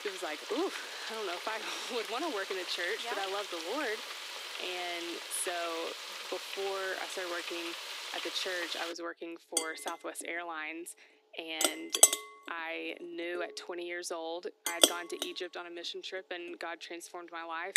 it was like oh i don't know if i would want to work in the church yeah. but i love the lord and so before i started working at the church, I was working for Southwest Airlines. And I knew at 20 years old, I had gone to Egypt on a mission trip, and God transformed my